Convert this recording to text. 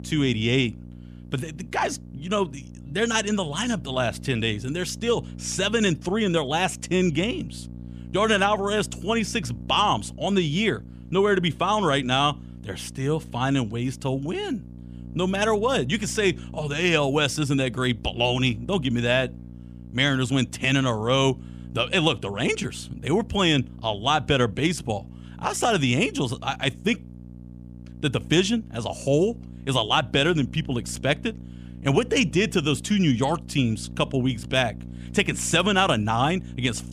288. But the, the guys, you know, they're not in the lineup the last ten days, and they're still seven and three in their last ten games. Yarden and Alvarez, 26 bombs on the year. Nowhere to be found right now. They're still finding ways to win. No matter what. You can say, oh, the AL West isn't that great baloney. Don't give me that. Mariners win 10 in a row. it look, the Rangers, they were playing a lot better baseball. Outside of the Angels, I, I think the division as a whole is a lot better than people expected. And what they did to those two New York teams a couple weeks back, taking seven out of nine against